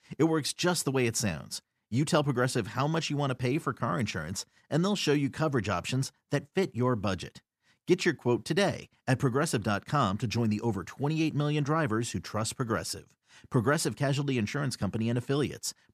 It works just the way it sounds. You tell Progressive how much you want to pay for car insurance, and they'll show you coverage options that fit your budget. Get your quote today at progressive.com to join the over 28 million drivers who trust Progressive. Progressive Casualty Insurance Company and Affiliates.